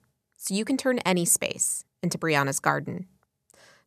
so you can turn any space into Brianna's garden.